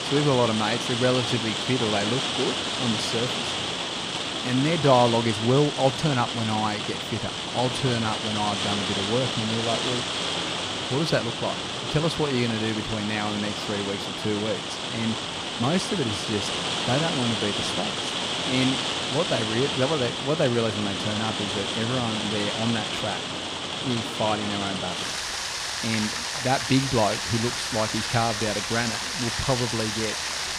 So we've got a lot of mates, they're relatively fit or they look good on the surface and their dialogue is well, I'll turn up when I get fitter, I'll turn up when I've done a bit of work and we're like, well, what does that look like? Tell us what you're going to do between now and the next three weeks or two weeks. And most of it is just, they don't want to be the slowest. And what they, what they what they realize when they turn up is that everyone there on that track, is fighting their own battle. And that big bloke who looks like he's carved out of granite will probably get